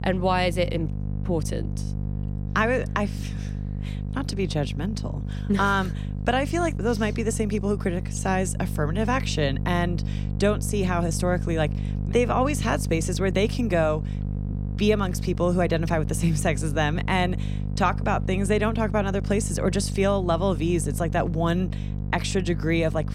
And why is it important? I would, I, not to be judgmental, um, but I feel like those might be the same people who criticize affirmative action and don't see how historically, like, they've always had spaces where they can go be amongst people who identify with the same sex as them and talk about things they don't talk about in other places or just feel level of ease. It's like that one extra degree of like